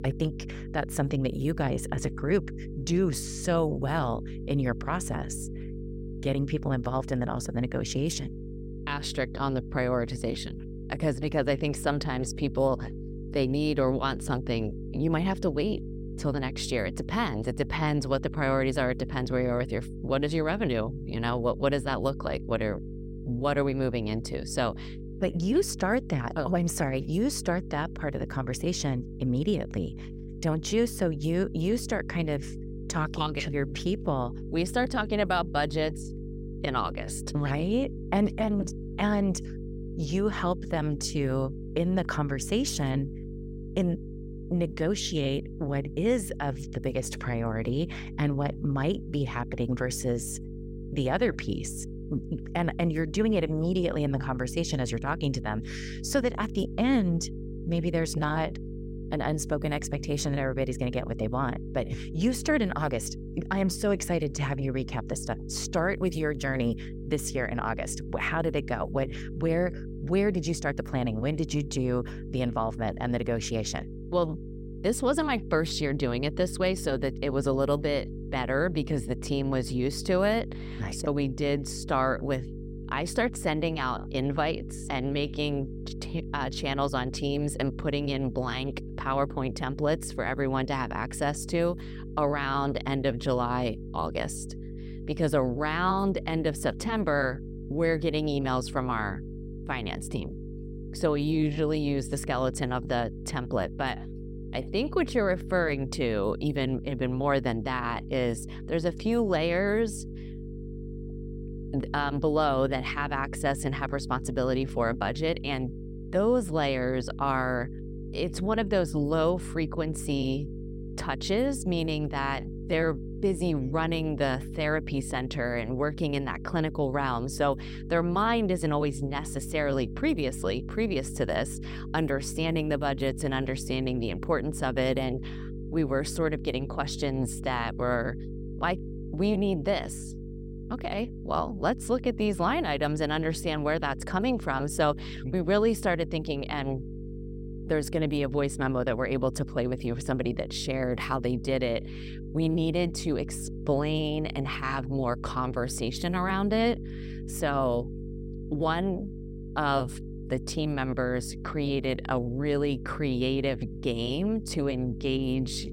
I think that's something that you guys, as a group, do so well in your process. Getting people involved in that, also the negotiation, asterisk on the prioritization, because because I think sometimes people they need or want something, you might have to wait till the next year. It depends. It depends what the priorities are. It depends where you are with your what is your revenue. You know what what does that look like? What are what are we moving into? So, but you start that. Oh, oh I'm sorry. You start that part of the conversation immediately, don't you? So you you start kind of talking talk to it. your people. We start talking about budgets in August right and and and you help them to in the conversation in negotiate what is of the biggest priority and what might be happening versus the other piece and and you're doing it immediately in the conversation as you're talking to them so that at the end maybe there's not an unspoken expectation that everybody's going to get what they want. But you start in August. I am so excited to have you recap this stuff. Start with your journey this year in August. How did it go? What, Where, where did you start the planning? When did you do the involvement and the negotiation? Well, this wasn't my first year doing it this way, so that it was a little bit better because the team was used to it. Nice. So we did start with. I start sending out invites and making t- uh, channels on Teams and putting in blank PowerPoint templates for everyone to have access to around end of July, August because around end of September we're getting emails from our finance team. So we usually use the skeleton of the template, but I think what you're referring to even even more than that is there's a few layers um, below that, have access and have responsibility for a budget. And those layers are, it's one of those low frequency touches, meaning that they're busy running the therapy center and working in that clinical realm. So their mind isn't always necessarily, previously, previous to this, understanding the budgets and understanding the importance of it. And we were sort of getting questions that were like, we need this. Okay, well, let's look at these line items and understand where that's coming from. So we really started thinking, and there's going to be a voice memo that we're able to play with you, somebody that shared how they did it. We needed to explain and have more conversation around it. So, one of the team members created a really creative game to engage